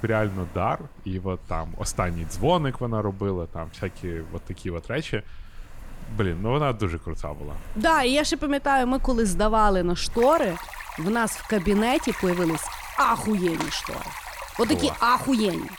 реально дар, і от там останній дзвоник вона робила, там всякі от такі от речі, Блин, ну, вона дуже крута була. Так, да, і я ще пам'ятаю, ми коли здавали на штори, в нас в кабінеті з'явились ахуєнні штори. Отакі от ахуєнні.